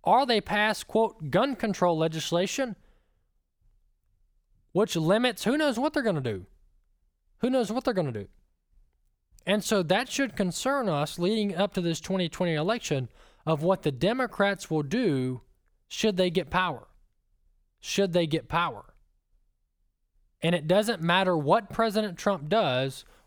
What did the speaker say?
they pass, quote, gun control legislation, which limits who knows what they're going to do. Who knows what they're going to do? And so that should concern us leading up to this 2020 election of what the Democrats will do should they get power. Should they get power. And it doesn't matter what President Trump does,